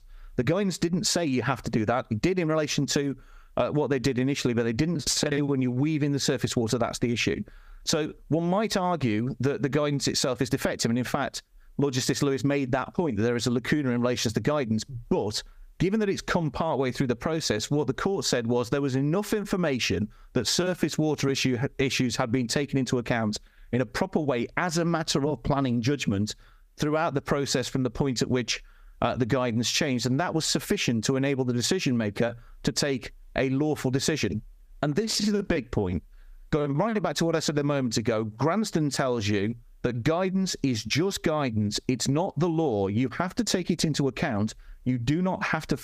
The guidance didn't say you have to do that. It did in relation to uh, what they did initially, but they didn't say when you weave in the surface water, that's the issue. So one might argue that the guidance itself is defective. And in fact, Lord Justice Lewis made that point that there is a lacuna in relation to the guidance. But given that it's come partway through the process, what the court said was there was enough information that surface water issue issues had been taken into account in a proper way as a matter of planning judgment throughout the process from the point at which. Uh, the guidance changed, and that was sufficient to enable the decision maker to take a lawful decision. And this is the big point. Going right back to what I said a moment ago, Granston tells you that guidance is just guidance. It's not the law. You have to take it into account. You do not have to